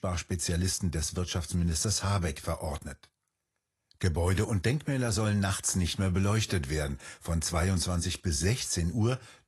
des Wirtschaftsministers Habeck verordnet. Gebäude und Denkmäler sollen nachts nicht mehr beleuchtet werden. Von 22 bis 16 Uhr